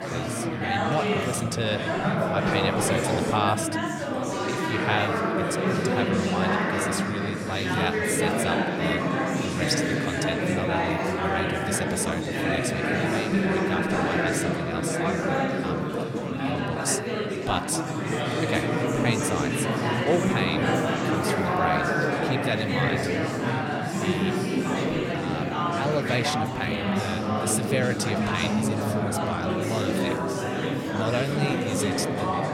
you may not have listened to my pain episodes in the past. If you have, it's good to have a reminder because this really lays out and sets up the the rest of the content for not only the remainder of this episode but for next week and maybe the week after. I might have something else on um, in the books, but. Okay, pain science. All pain comes from the brain. Keep that in mind. The um, elevation of pain, the, the severity of pain, is influenced by a lot of things. Not only is it the,